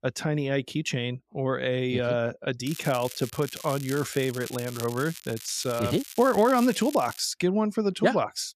a tiny eye key chain or a mm-hmm. uh, a decal to put on your favorite land rover that's uh, mm-hmm. or or on the toolbox get one for the toolbox